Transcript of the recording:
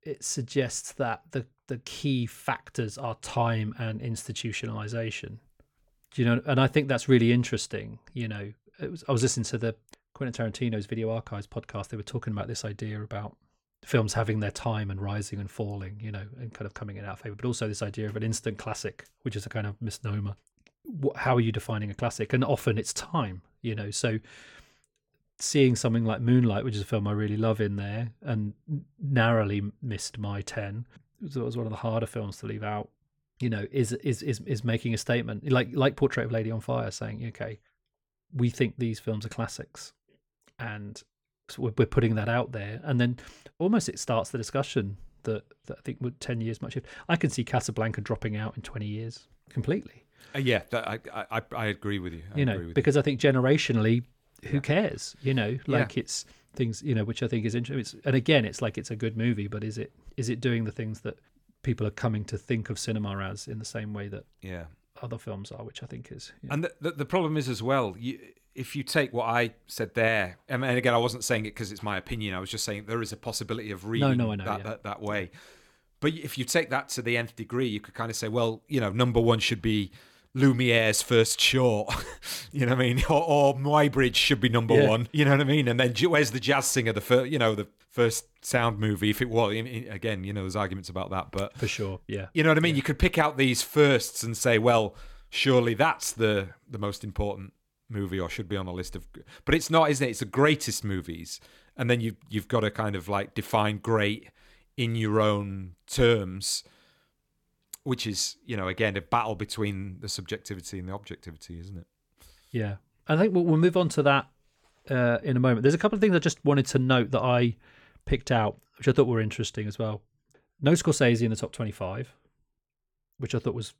it suggests that the the key factors are time and institutionalization. Do you know and I think that's really interesting, you know. It was, I was listening to the Quentin Tarantino's video archives podcast they were talking about this idea about Films having their time and rising and falling, you know, and kind of coming in our favor, but also this idea of an instant classic, which is a kind of misnomer. How are you defining a classic? And often it's time, you know. So seeing something like Moonlight, which is a film I really love, in there and narrowly missed my ten. It was one of the harder films to leave out. You know, is is is is making a statement like like Portrait of Lady on Fire, saying, okay, we think these films are classics, and. So we're putting that out there, and then almost it starts the discussion that, that I think would ten years much. If, I can see Casablanca dropping out in twenty years completely. Uh, yeah, that, I, I I agree with you. I you know, agree with because you. I think generationally, who yeah. cares? You know, like yeah. it's things you know, which I think is interesting. It's, and again, it's like it's a good movie, but is it is it doing the things that people are coming to think of cinema as in the same way that? Yeah. Other films are, which I think is, yeah. and the, the, the problem is as well. You, if you take what I said there, and again, I wasn't saying it because it's my opinion. I was just saying there is a possibility of reading no, no, know, that, yeah. that that way. Right. But if you take that to the nth degree, you could kind of say, well, you know, number one should be. Lumiere's first short you know what I mean or, or my bridge should be number yeah. one you know what I mean and then where's the jazz singer the first you know the first sound movie if it was again you know there's arguments about that but for sure yeah you know what I mean yeah. you could pick out these firsts and say well surely that's the the most important movie or should be on a list of but it's not is it it's the greatest movies and then you you've got to kind of like define great in your own terms. Which is, you know, again a battle between the subjectivity and the objectivity, isn't it? Yeah, I think we'll, we'll move on to that uh, in a moment. There's a couple of things I just wanted to note that I picked out, which I thought were interesting as well. No Scorsese in the top 25, which I thought was,